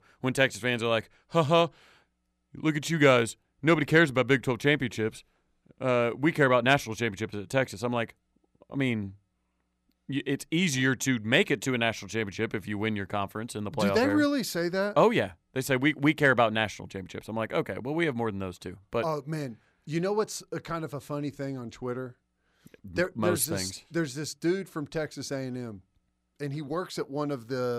when Texas fans are like, "Ha ha, look at you guys! Nobody cares about Big Twelve championships. Uh, we care about national championships at Texas." I'm like, I mean, it's easier to make it to a national championship if you win your conference in the playoffs. Did they air. really say that? Oh yeah, they say we, we care about national championships. I'm like, okay, well we have more than those two. But oh man, you know what's a kind of a funny thing on Twitter? There, m- most there's things. This, there's this dude from Texas A and M and he works at one of the